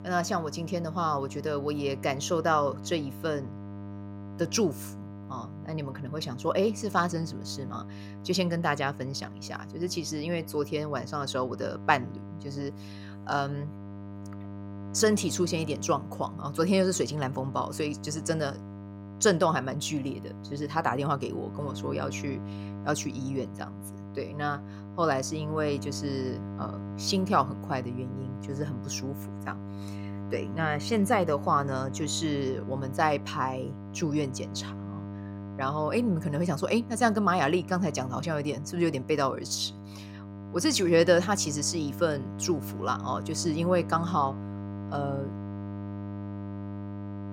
那像我今天的话，我觉得我也感受到这一份的祝福啊。那你们可能会想说，哎，是发生什么事吗？就先跟大家分享一下，就是其实因为昨天晚上的时候，我的伴侣就是嗯身体出现一点状况啊，昨天又是水晶蓝风暴，所以就是真的。震动还蛮剧烈的，就是他打电话给我，跟我说要去要去医院这样子。对，那后来是因为就是呃心跳很快的原因，就是很不舒服这样。对，那现在的话呢，就是我们在排住院检查、哦、然后，哎，你们可能会想说，哎，那这样跟玛雅丽刚才讲的好像有点，是不是有点背道而驰？我自己觉得他其实是一份祝福啦哦，就是因为刚好呃。